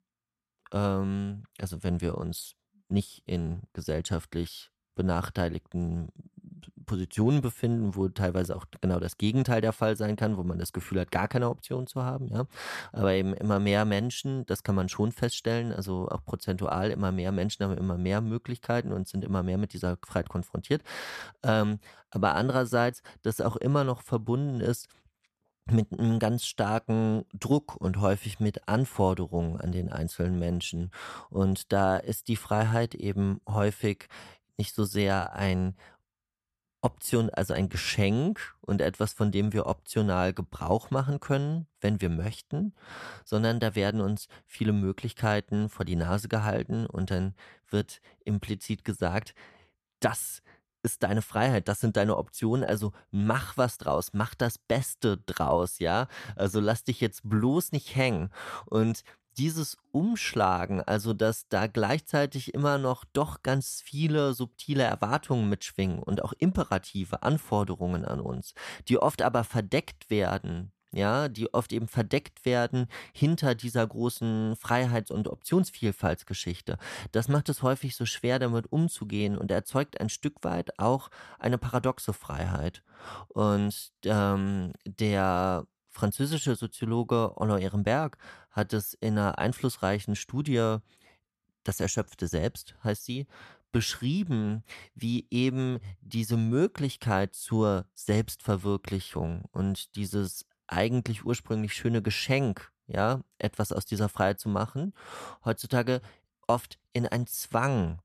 also wenn wir uns nicht in gesellschaftlich benachteiligten Positionen befinden, wo teilweise auch genau das Gegenteil der Fall sein kann, wo man das Gefühl hat, gar keine Option zu haben, ja. Aber eben immer mehr Menschen, das kann man schon feststellen, also auch prozentual immer mehr Menschen haben immer mehr Möglichkeiten und sind immer mehr mit dieser Freiheit konfrontiert. Aber andererseits, das auch immer noch verbunden ist, mit einem ganz starken Druck und häufig mit Anforderungen an den einzelnen Menschen. Und da ist die Freiheit eben häufig nicht so sehr ein Option, also ein Geschenk und etwas, von dem wir optional Gebrauch machen können, wenn wir möchten, sondern da werden uns viele Möglichkeiten vor die Nase gehalten und dann wird implizit gesagt, das ist deine Freiheit, das sind deine Optionen, also mach was draus, mach das Beste draus, ja, also lass dich jetzt bloß nicht hängen und dieses Umschlagen, also dass da gleichzeitig immer noch doch ganz viele subtile Erwartungen mitschwingen und auch imperative Anforderungen an uns, die oft aber verdeckt werden ja die oft eben verdeckt werden hinter dieser großen freiheits- und optionsvielfaltsgeschichte das macht es häufig so schwer damit umzugehen und erzeugt ein stück weit auch eine paradoxe freiheit und ähm, der französische soziologe honor Ehrenberg hat es in einer einflussreichen studie das erschöpfte selbst heißt sie beschrieben wie eben diese möglichkeit zur selbstverwirklichung und dieses eigentlich ursprünglich schöne Geschenk, ja, etwas aus dieser Freiheit zu machen, heutzutage oft in einen Zwang